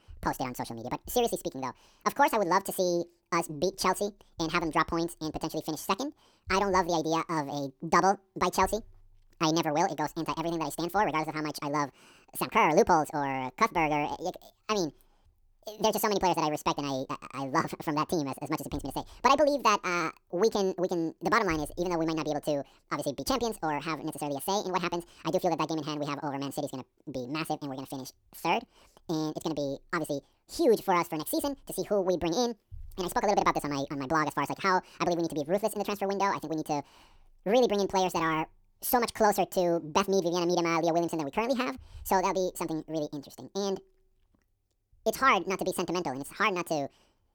post it on social media. But seriously speaking, though, of course, I would love to see us beat Chelsea. And have them drop points and potentially finish second. I don't love the idea of a double by Chelsea. I never will. It goes anti everything that I stand for, regardless of how much I love Sam Kerr or loopholes or Cuthbert or I mean, they're just so many players that I respect and I I love from that team as as much as it pains me to say. But I believe that. Uh, we can we can the bottom line is even though we might not be able to obviously be champions or have necessarily a say in what happens, I do feel that that game in hand we have over man City is gonna be massive and we're gonna finish third and it's gonna be obviously huge for us for next season to see who we bring in and I spoke a little bit about this on my on my blog as far as like how I believe we need to be ruthless in the transfer window. I think we need to. Really bring in players that are so much closer to Beth Mead, Viviana Midema, Leah Williamson than we currently have. So that'll be something really interesting. And it's hard not to be sentimental, and it's hard not to